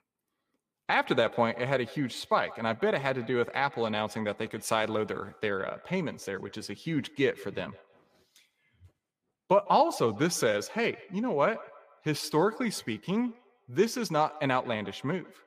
After that point, it had a huge spike, and I bet it had to do with Apple announcing that they could sideload their their uh, payments there, which is a huge get for them. But also, this says, "Hey, you know what? Historically speaking, this is not an outlandish move.